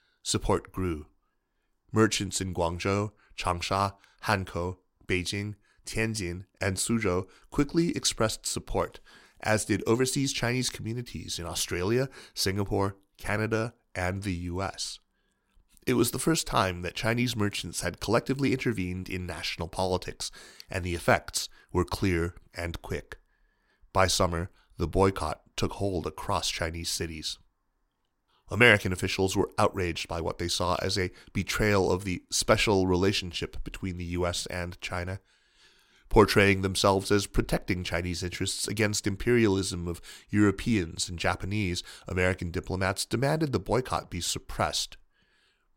support grew. Merchants in Guangzhou, Changsha, Hankou, Beijing, Tianjin, and Suzhou quickly expressed support, as did overseas Chinese communities in Australia, Singapore, Canada, and the US. It was the first time that Chinese merchants had collectively intervened in national politics, and the effects were clear and quick. By summer, the boycott took hold across Chinese cities. American officials were outraged by what they saw as a betrayal of the special relationship between the US and China, portraying themselves as protecting Chinese interests against imperialism of Europeans and Japanese. American diplomats demanded the boycott be suppressed.